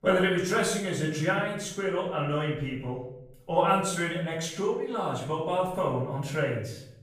Whether it was dressing as a giant squirrel and annoying people, or answering an extraordinarily large mobile phone on trains,